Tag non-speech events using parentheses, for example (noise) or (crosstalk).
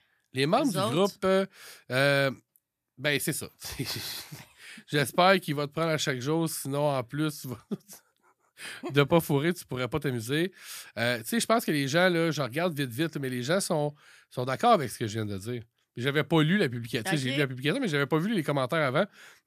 Les membres les du groupe, euh, euh, ben c'est ça. (laughs) j'espère qu'il va te prendre à chaque jour sinon en plus (laughs) de pas fourrer tu pourrais pas t'amuser euh, tu sais je pense que les gens là je regarde vite vite mais les gens sont, sont d'accord avec ce que je viens de dire j'avais pas lu la publication j'ai lu la publication mais j'avais pas vu les commentaires avant